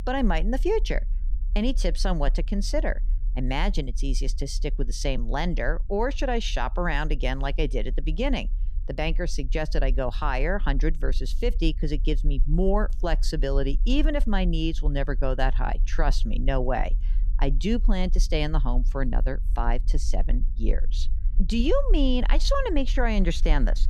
but I might in the future. Any tips on what to consider? I imagine it's easiest to stick with the same lender, or should I shop around again like I did at the beginning? The banker suggested I go higher, 100 versus 50, because it gives me more flexibility, even if my needs will never go that high. Trust me, no way. I do plan to stay in the home for another five to seven years. Do you mean? I just want to make sure I understand this.